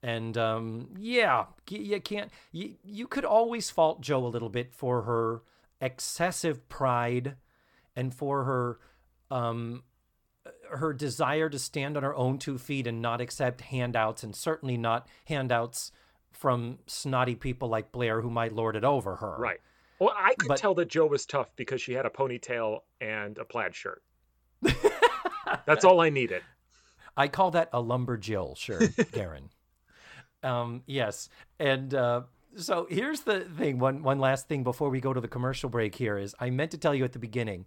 And, um, yeah. You can't... You, you could always fault Joe a little bit for her excessive pride and for her, um... Her desire to stand on her own two feet and not accept handouts, and certainly not handouts from snotty people like Blair who might lord it over her. Right. Well, I could but, tell that Joe was tough because she had a ponytail and a plaid shirt. That's all I needed. I call that a lumber Jill shirt, Darren. um, yes. And. Uh, so here's the thing, one one last thing before we go to the commercial break here is I meant to tell you at the beginning,